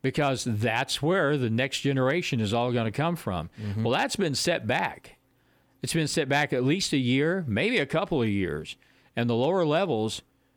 because that's where the next generation is all going to come from. Mm-hmm. Well, that's been set back. It's been set back at least a year, maybe a couple of years. And the lower levels